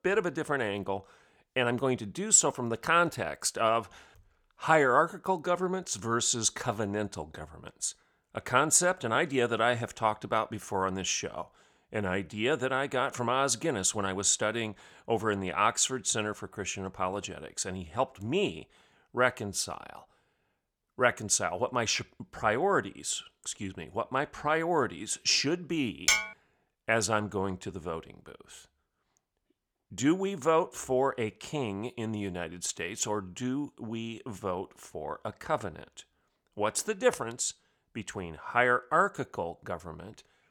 bit of a different angle, and I'm going to do so from the context of hierarchical governments versus covenantal governments. A concept, an idea that I have talked about before on this show an idea that i got from oz guinness when i was studying over in the oxford center for christian apologetics and he helped me reconcile reconcile what my sh- priorities excuse me what my priorities should be as i'm going to the voting booth do we vote for a king in the united states or do we vote for a covenant what's the difference between hierarchical government